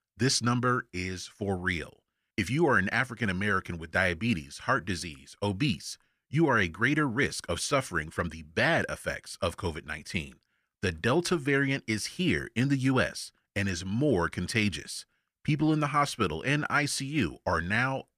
this number is for real if you are an african american with diabetes heart disease obese you are a greater risk of suffering from the bad effects of covid-19 the Delta variant is here in the U.S. and is more contagious. People in the hospital and ICU are now